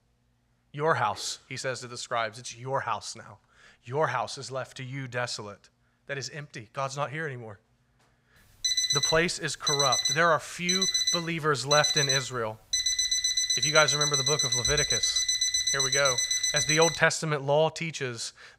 Your house, he says to the scribes, it's your house now. Your house is left to you desolate. That is empty. God's not here anymore. The place is corrupt. There are few believers left in Israel. If you guys remember the book of Leviticus, here we go. As the Old Testament law teaches,